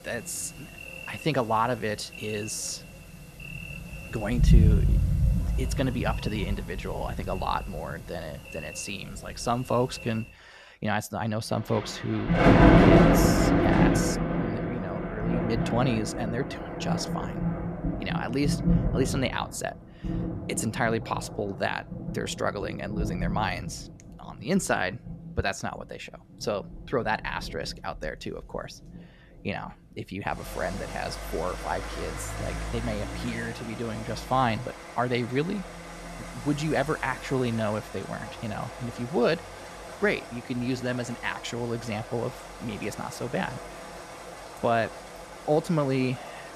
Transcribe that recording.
that's i think a lot of it is going to it's going to be up to the individual, I think a lot more than it, than it seems like some folks can, you know, I know some folks who had kids at their, you know, early mid twenties and they're doing just fine. You know, at least, at least on the outset, it's entirely possible that they're struggling and losing their minds on the inside, but that's not what they show. So throw that asterisk out there too, of course. You know, if you have a friend that has four or five kids, like they may appear to be doing just fine, but are they really? Like, would you ever actually know if they weren't? You know, and if you would, great. You can use them as an actual example of maybe it's not so bad. But ultimately,